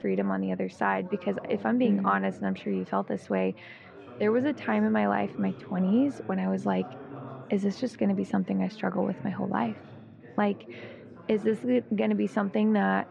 on the other side because if i'm being mm-hmm. honest and i'm sure you felt this way there was a time in my life in my 20s when i was like is this just going to be something i struggle with my whole life like is this going to be something that